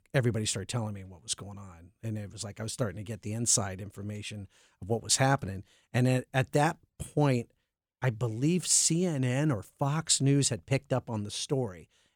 everybody started telling me what was going on. And it was like, I was starting to get the inside information of what was happening. And at that point, I believe CNN or Fox news had picked up on the story